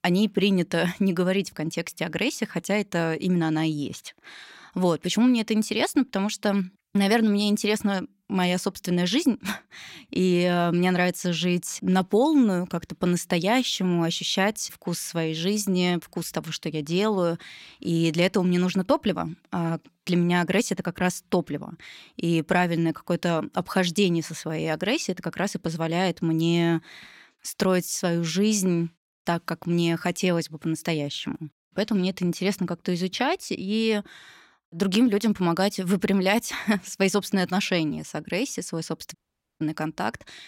о ней принято не говорить в контексте агрессии, хотя это именно она и есть. Вот. Почему мне это интересно? Потому что, наверное, мне интересно моя собственная жизнь, и мне нравится жить на полную, как-то по-настоящему ощущать вкус своей жизни, вкус того, что я делаю, и для этого мне нужно топливо. А для меня агрессия это как раз топливо, и правильное какое-то обхождение со своей агрессией это как раз и позволяет мне строить свою жизнь так, как мне хотелось бы по-настоящему. Поэтому мне это интересно как-то изучать и другим людям помогать выпрямлять свои собственные отношения с агрессией, свой собственный контакт,